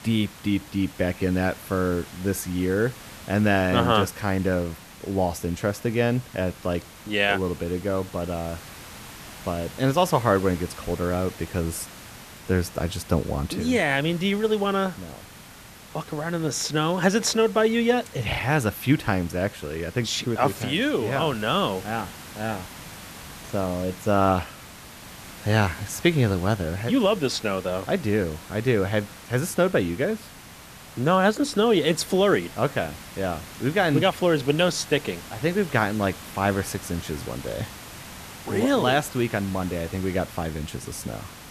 deep deep deep back in that for this year and then uh-huh. just kind of lost interest again at like yeah. a little bit ago but uh but and it's also hard when it gets colder out because there's I just don't want to. Yeah, I mean, do you really want to no. walk around in the snow? Has it snowed by you yet? It has a few times actually. I think she was. A times. few. Yeah. Oh no. Yeah. Yeah. So it's uh Yeah. Speaking of the weather. I, you love the snow though. I do. I do. Have has it snowed by you guys? No, it hasn't snowed yet. It's flurried. Okay. Yeah. We've gotten We got flurries, but no sticking. I think we've gotten like five or six inches one day really last week on monday i think we got five inches of snow